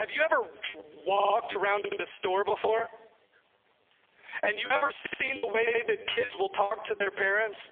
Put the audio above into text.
you ever walked around a store before? And you ever seen the way that kids will talk to their parents?